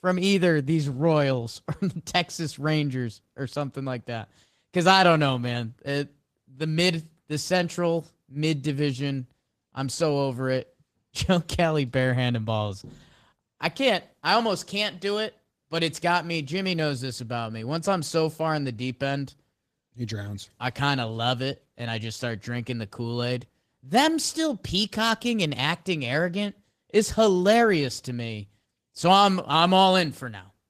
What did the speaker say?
either these Royals or the Texas Rangers or something like that. Cause I don't know, man. The mid, the central mid division, I'm so over it. Joe Kelly barehanded balls. I can't, I almost can't do it. But it's got me. Jimmy knows this about me. Once I'm so far in the deep end, he drowns. I kind of love it. And I just start drinking the Kool-Aid. Them still peacocking and acting arrogant is hilarious to me. So I'm I'm all in for now.